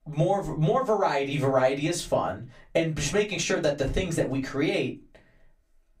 more more variety variety is fun and just making sure that the things that we create